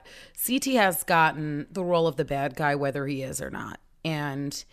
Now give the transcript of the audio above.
ct has gotten the role of the bad guy whether he is or not. and